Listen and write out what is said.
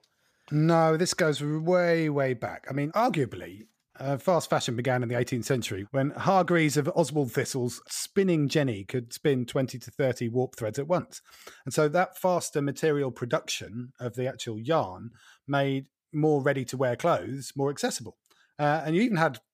No, this goes way, way back. I mean, arguably. Uh, fast fashion began in the 18th century when Hargreaves of Oswald Thistle's spinning jenny could spin 20 to 30 warp threads at once. And so that faster material production of the actual yarn made more ready to wear clothes more accessible. Uh, and you even had